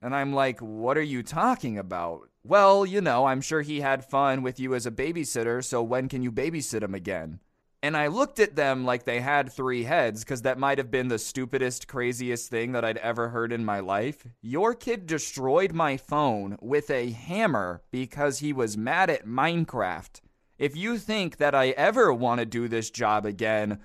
And I'm like, what are you talking about? Well, you know, I'm sure he had fun with you as a babysitter. So when can you babysit him again? And I looked at them like they had three heads because that might have been the stupidest, craziest thing that I'd ever heard in my life. Your kid destroyed my phone with a hammer because he was mad at Minecraft. If you think that I ever want to do this job again,